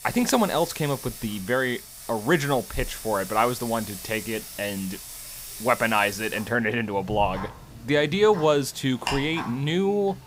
I think someone else came up with the very original pitch for it, but I was the one to take it and weaponize it and turn it into a blog. The idea was to create new